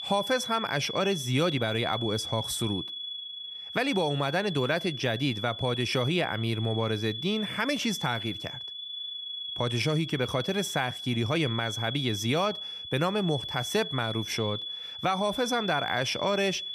حافظ هم اشعار زیادی برای ابو اسحاق سرود ولی با اومدن دولت جدید و پادشاهی امیر مبارز همه چیز تغییر کرد پادشاهی که به خاطر سخگیری های مذهبی زیاد به نام محتسب معروف شد و حافظ هم در اشعارش